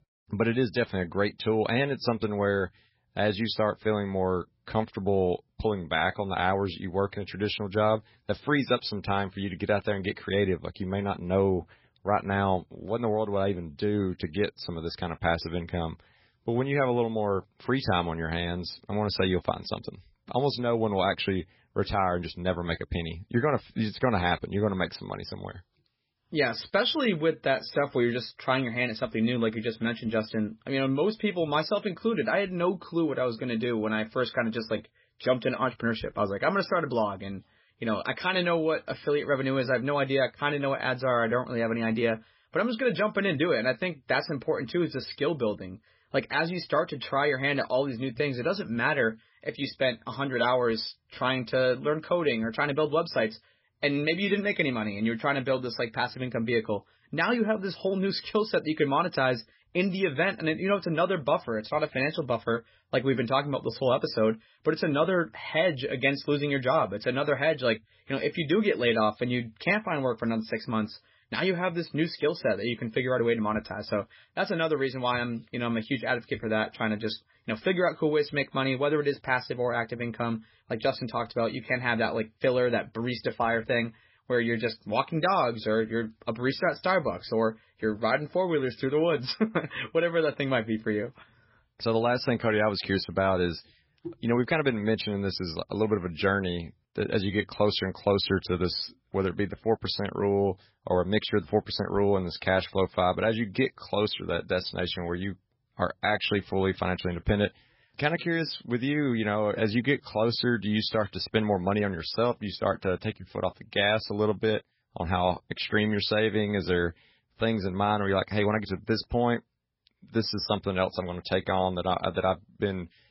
But it is definitely a great tool and it's something where as you start feeling more Comfortable pulling back on the hours that you work in a traditional job that frees up some time for you to get out there and get creative. Like you may not know right now, what in the world would I even do to get some of this kind of passive income? But when you have a little more free time on your hands, I want to say you'll find something. Almost no one will actually retire and just never make a penny. You're going to, it's going to happen. You're going to make some money somewhere. Yeah, especially with that stuff where you're just trying your hand at something new, like you just mentioned, Justin. I mean, most people, myself included, I had no clue what I was gonna do when I first kind of just like jumped into entrepreneurship. I was like, I'm gonna start a blog, and you know, I kind of know what affiliate revenue is. I have no idea. I kind of know what ads are. I don't really have any idea, but I'm just gonna jump in and do it. And I think that's important too is the skill building. Like as you start to try your hand at all these new things, it doesn't matter if you spent a hundred hours trying to learn coding or trying to build websites and maybe you didn't make any money and you're trying to build this like passive income vehicle now you have this whole new skill set that you can monetize in the event and then you know it's another buffer it's not a financial buffer like we've been talking about this whole episode but it's another hedge against losing your job it's another hedge like you know if you do get laid off and you can't find work for another 6 months now you have this new skill set that you can figure out a way to monetize. So that's another reason why I'm, you know, I'm a huge advocate for that. Trying to just, you know, figure out cool ways to make money, whether it is passive or active income. Like Justin talked about, you can have that like filler, that barista fire thing, where you're just walking dogs, or you're a barista at Starbucks, or you're riding four wheelers through the woods, whatever that thing might be for you. So the last thing, Cody, I was curious about is, you know, we've kind of been mentioning this is a little bit of a journey. As you get closer and closer to this, whether it be the 4% rule or a mixture of the 4% rule and this cash flow five, but as you get closer to that destination where you are actually fully financially independent, kind of curious with you, you know, as you get closer, do you start to spend more money on yourself? Do you start to take your foot off the gas a little bit on how extreme you're saving? Is there things in mind where you're like, hey, when I get to this point, this is something else I'm going to take on that, I, that I've been.